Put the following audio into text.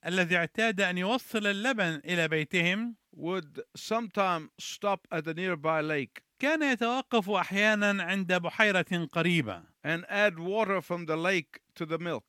الذي اعتاد أن يوصل اللبن إلى بيتهم. Would sometimes stop at the nearby lake. كان يتوقف أحيانا عند بحيرة قريبة. And add water from the lake to the